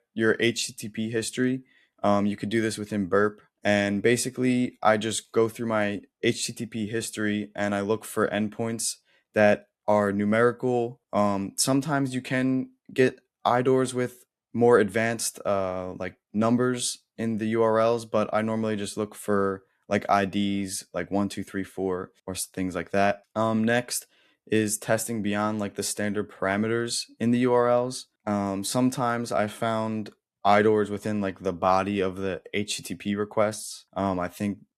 your http history um, you could do this within burp and basically i just go through my http history and i look for endpoints that are numerical um, sometimes you can get Idors with more advanced uh, like numbers in the URLs, but I normally just look for like IDs like one two three four or things like that. Um, next is testing beyond like the standard parameters in the URLs. Um, sometimes I found idors within like the body of the HTTP requests. Um, I think